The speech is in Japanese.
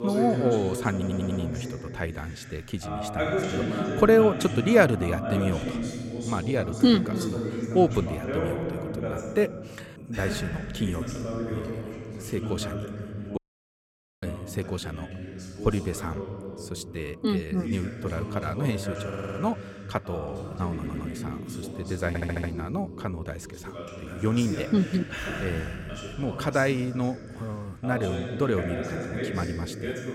のを3人の人と対談して記事にしたんですけどこれをちょっとリアルでやってみようとまあリアルというか、うん、そのオープンでやってみようということになって、うん、来週の金曜日、えー、成功者に僕、えー、成功者の堀部さんそして、うんうんえー、ニュートラルカラーの編集長の加藤直則さんそしてデザイナーの加納大輔さんという4人で、うんうんえー、もう課題の、うん、何れをどれを見るかっても決まりまして